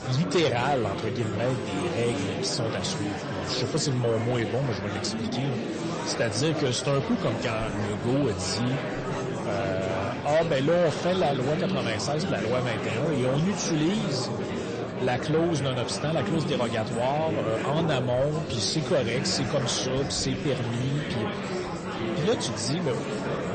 littéral, entre guillemets, des règles qui sont à suivre. Puis je ne sais pas si le mot mot est bon, mais je vais l'expliquer. Là. C'est-à-dire que c'est un peu comme quand Legault a dit euh, Ah, ben là, on fait la loi 96 et la loi 21 et on utilise la clause non-obstant, la clause dérogatoire euh, en amont, puis c'est correct, c'est comme ça, puis c'est permis. Puis, puis là, tu te dis,